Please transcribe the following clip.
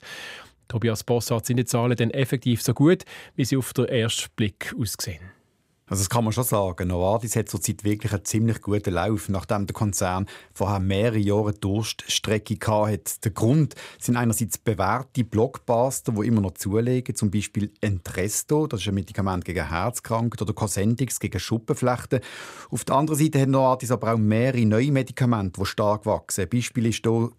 Tobias Bossart, sind die Zahlen dann effektiv so gut, wie sie auf den ersten Blick aussehen? Also das kann man schon sagen. Novartis hat zurzeit wirklich einen ziemlich guten Lauf, nachdem der Konzern vor mehrere Jahre Durststrecke hatte. Der Grund sind einerseits bewährte Blockbuster, die immer noch zulegen, zum Beispiel Entresto. Das ist ein Medikament gegen Herzkrankheiten, oder Cosentix gegen Schuppenflechten. Auf der anderen Seite hat Novartis aber auch mehrere neue Medikamente, die stark wachsen. Zum Beispiel ist hier